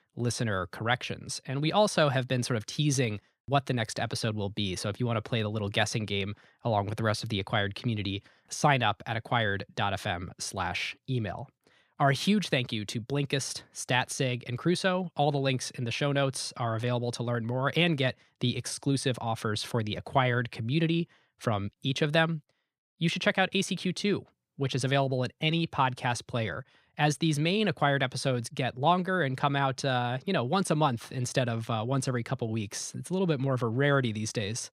listener corrections. And we also have been sort of teasing what the next episode will be. So if you want to play the little guessing game along with the rest of the acquired community, sign up at acquired.fm slash email. Our huge thank you to Blinkist, Statsig, and Crusoe. All the links in the show notes are available to learn more and get the exclusive offers for the acquired community from each of them. You should check out ACQ2. Which is available at any podcast player. As these main acquired episodes get longer and come out, uh, you know, once a month instead of uh, once every couple weeks, it's a little bit more of a rarity these days.